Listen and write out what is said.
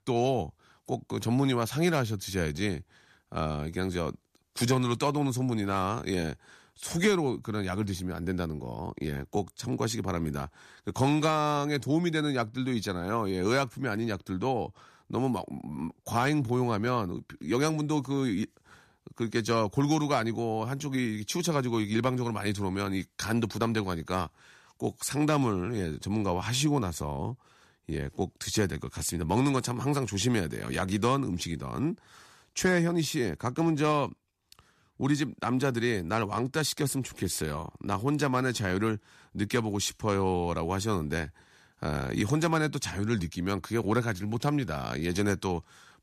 꼭그 전문의와 상의를 하셔 드셔야지, 아, 그냥 저, 구전으로 떠도는 소문이나, 예. 소개로 그런 약을 드시면 안 된다는 거, 예, 꼭 참고하시기 바랍니다. 건강에 도움이 되는 약들도 있잖아요. 예, 의약품이 아닌 약들도 너무 막 과잉 보용하면 영양분도 그 그렇게 저 골고루가 아니고 한쪽이 치우쳐가지고 일방적으로 많이 들어오면 이 간도 부담되고 하니까 꼭 상담을 예, 전문가와 하시고 나서 예, 꼭 드셔야 될것 같습니다. 먹는 건참 항상 조심해야 돼요, 약이든 음식이든 최현희 씨, 가끔은 저 우리 집 남자들이 날 왕따 시켰으면 좋겠어요. 나 혼자만의 자유를 느껴보고 싶어요.라고 하셨는데 이 혼자만의 또 자유를 느끼면 그게 오래 가지를 못합니다. 예전에